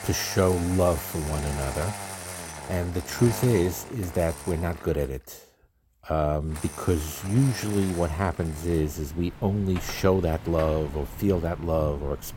To show love for one another. And the truth is, is that we're not good at it. Um, because usually what happens is, is we only show that love or feel that love or